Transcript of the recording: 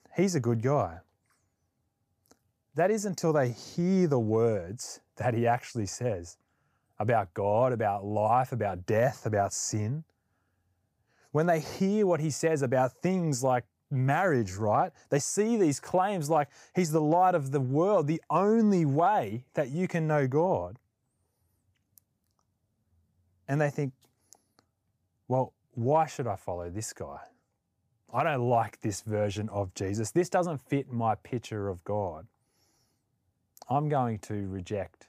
he's a good guy. That is until they hear the words that he actually says about God, about life, about death, about sin. When they hear what he says about things like marriage, right? They see these claims like he's the light of the world, the only way that you can know God. And they think, well, why should I follow this guy? I don't like this version of Jesus. This doesn't fit my picture of God. I'm going to reject